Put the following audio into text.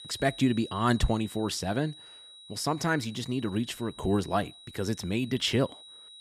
expect you to be on 24 7. Well, sometimes you just need to reach for a Coors Light because it's made to chill.